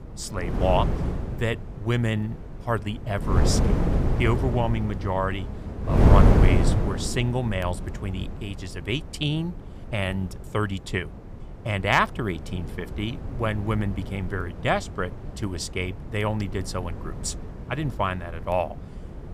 slave law that women hardly ever escaped the overwhelming majority of runaways were single males between the ages of 18 and 32 and after 1850 when women became very desperate to escape they only did so in groups i didn't find that at all